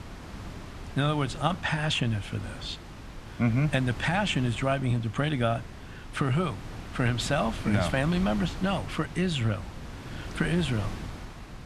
In other words, I'm passionate for this. Mm-hmm. And the passion is driving him to pray to God for who? For himself, for no. his family members? No, for Israel. For Israel.